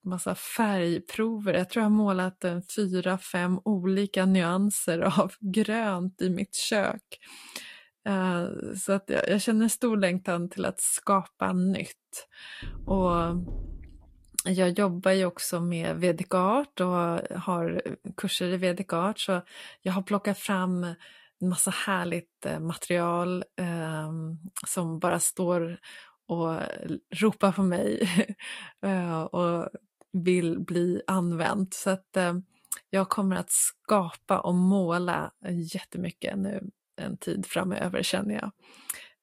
massa färgprover, jag tror jag har målat fyra, fem olika nyanser av grönt i mitt kök. Uh, så att jag, jag känner stor längtan till att skapa nytt. Och jag jobbar ju också med VDK och har kurser i VDK Så jag har plockat fram en massa härligt uh, material uh, som bara står och ropar på mig. uh, och vill bli använt. Så att uh, jag kommer att skapa och måla jättemycket nu en tid framöver känner jag. Um,